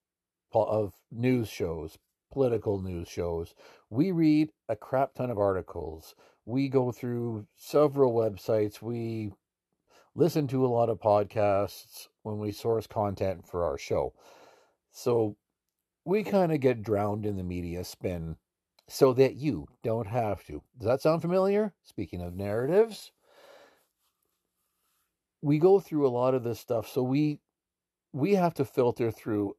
of news shows, political news shows. We read a crap ton of articles. We go through several websites. We listen to a lot of podcasts when we source content for our show. So we kind of get drowned in the media spin. So that you don't have to. Does that sound familiar? Speaking of narratives, we go through a lot of this stuff, so we we have to filter through